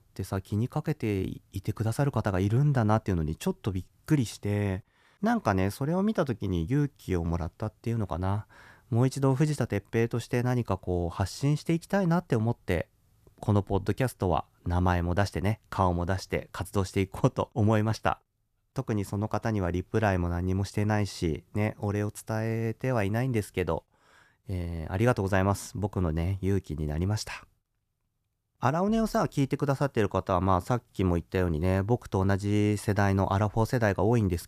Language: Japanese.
ってさ気にかけていてくださる方がいるんだなっていうのにちょっとびっくりして。なんかね、それを見た時に勇気をもらったっていうのかなもう一度藤田哲平として何かこう発信していきたいなって思ってこのポッドキャストは名前もも出出ししししてててね、顔も出して活動いいこうと思いました。特にその方にはリプライも何もしてないしねお礼を伝えてはいないんですけど、えー、ありがとうございます僕のね勇気になりました。アラオネをさ、聞いてくださっている方は、まあさっきも言ったようにね、僕と同じ世代のアラフォー世代が多いんで